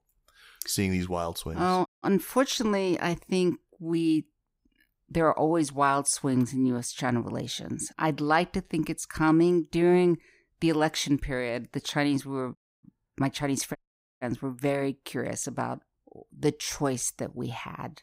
Seeing these wild swings? Oh, unfortunately, I think we there are always wild swings in U.S. China relations. I'd like to think it's coming during the election period. The Chinese were my Chinese friends were very curious about the choice that we had